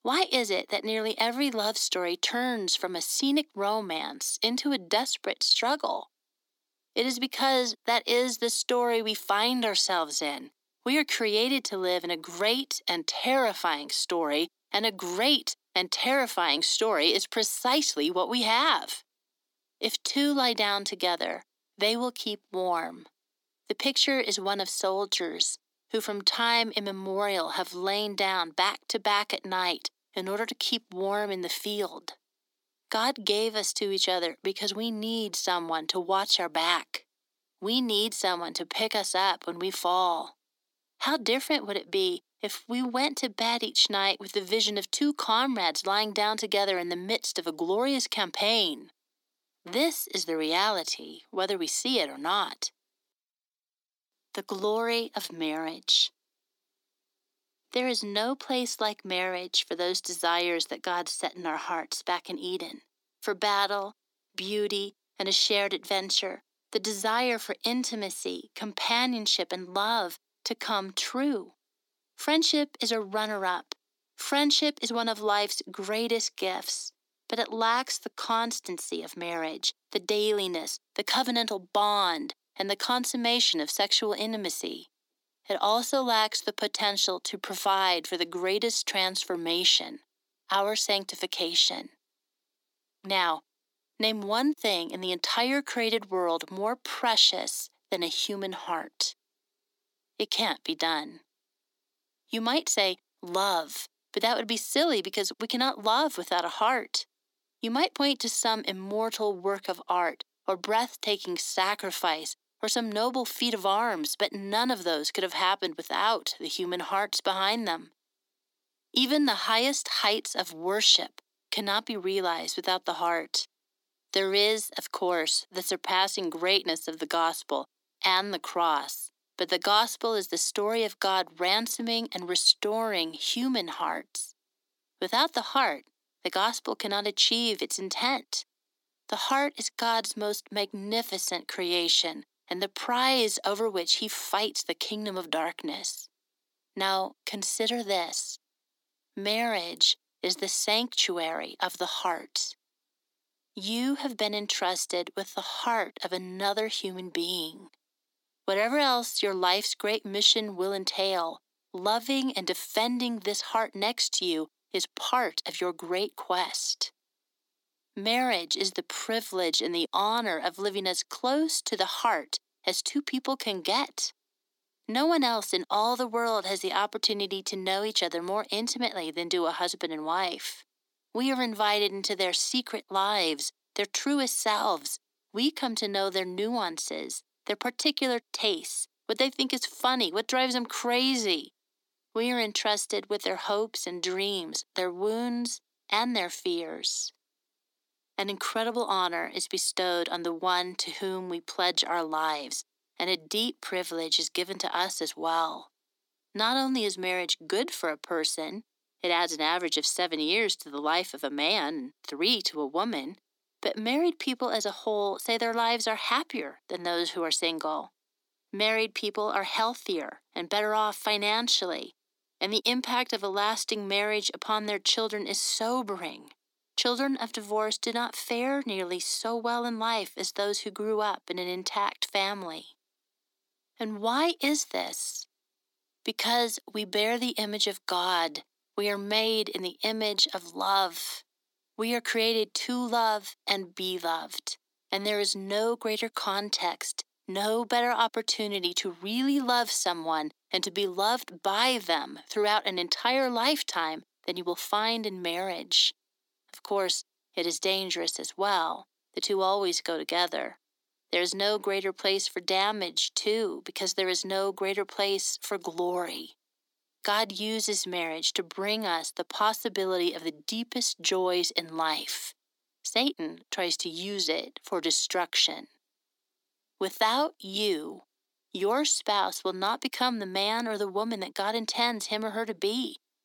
Why is it that nearly every love story turns from a scenic romance into a desperate struggle? It is because that is the story we find ourselves in. We are created to live in a great and terrifying story, and a great and terrifying story is precisely what we have. If two lie down together, they will keep warm. The picture is one of soldiers who, from time immemorial, have lain down back to back at night in order to keep warm in the field. God gave us to each other because we need someone to watch our back, we need someone to pick us up when we fall. How different would it be if we went to bed each night with the vision of two comrades lying down together in the midst of a glorious campaign? This is the reality, whether we see it or not. The Glory of Marriage There is no place like marriage for those desires that God set in our hearts back in Eden for battle, beauty, and a shared adventure, the desire for intimacy, companionship, and love. To come true. Friendship is a runner up. Friendship is one of life's greatest gifts, but it lacks the constancy of marriage, the dailiness, the covenantal bond, and the consummation of sexual intimacy. It also lacks the potential to provide for the greatest transformation our sanctification. Now, name one thing in the entire created world more precious than a human heart. It can't be done. You might say, love, but that would be silly because we cannot love without a heart. You might point to some immortal work of art or breathtaking sacrifice or some noble feat of arms, but none of those could have happened without the human hearts behind them. Even the highest heights of worship cannot be realized without the heart. There is, of course, the surpassing greatness of the gospel and the cross. But the gospel is the story of God ransoming and restoring human hearts. Without the heart, the gospel cannot achieve its intent. The heart is God's most magnificent creation and the prize over which he fights the kingdom of darkness. Now consider this marriage is the sanctuary of the heart. You have been entrusted with the heart of another human being. Whatever else your life's great mission will entail, loving and defending this heart next to you is part of your great quest. Marriage is the privilege and the honor of living as close to the heart as two people can get. No one else in all the world has the opportunity to know each other more intimately than do a husband and wife. We are invited into their secret lives, their truest selves. We come to know their nuances. Their particular tastes, what they think is funny, what drives them crazy. We are entrusted with their hopes and dreams, their wounds and their fears. An incredible honor is bestowed on the one to whom we pledge our lives, and a deep privilege is given to us as well. Not only is marriage good for a person, it adds an average of seven years to the life of a man, three to a woman but married people as a whole say their lives are happier than those who are single married people are healthier and better off financially and the impact of a lasting marriage upon their children is sobering children of divorce do not fare nearly so well in life as those who grew up in an intact family. and why is this because we bear the image of god we are made in the image of love. We are created to love and be loved. And there is no greater context, no better opportunity to really love someone and to be loved by them throughout an entire lifetime than you will find in marriage. Of course, it is dangerous as well. The two always go together. There is no greater place for damage, too, because there is no greater place for glory. God uses marriage to bring us the possibility of the deepest joys in life. Satan tries to use it for destruction. Without you, your spouse will not become the man or the woman that God intends him or her to be,